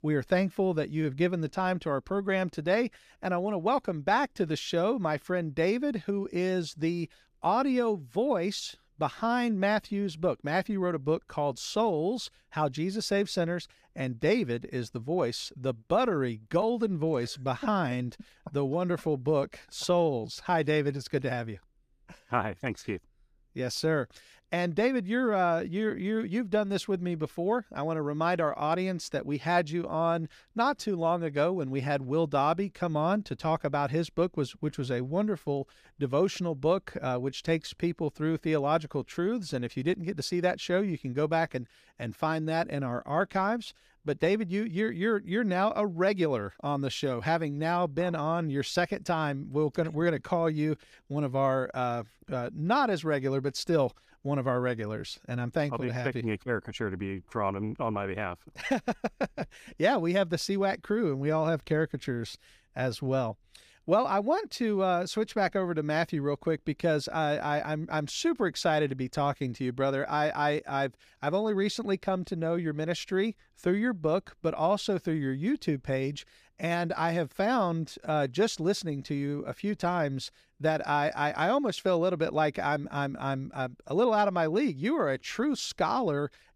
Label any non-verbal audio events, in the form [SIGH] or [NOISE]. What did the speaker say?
we are thankful that you have given the time to our program today. And I want to welcome back to the show my friend David, who is the audio voice behind matthew's book matthew wrote a book called souls how jesus saved sinners and david is the voice the buttery golden voice behind the wonderful book souls hi david it's good to have you hi thanks keith yes sir and David, you're you uh, you you're, you've done this with me before. I want to remind our audience that we had you on not too long ago when we had Will Dobby come on to talk about his book, was which was a wonderful devotional book uh, which takes people through theological truths. And if you didn't get to see that show, you can go back and, and find that in our archives. But David, you you're you're you're now a regular on the show, having now been on your second time. We're gonna we're gonna call you one of our uh, uh, not as regular, but still one of our regulars and I'm thankful I'll be to have picking you. a caricature to be drawn on my behalf. [LAUGHS] yeah, we have the CWAC crew and we all have caricatures as well. Well, I want to uh, switch back over to Matthew real quick because I, I, I'm, I'm super excited to be talking to you, brother. I, I, I've, I've only recently come to know your ministry through your book, but also through your YouTube page. And I have found uh, just listening to you a few times that I, I, I almost feel a little bit like I'm, I'm, I'm, I'm a little out of my league. You are a true scholar.